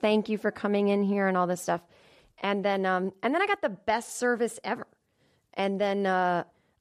you for coming in here and all this stuff. And then, um, and then I got the best service ever. And then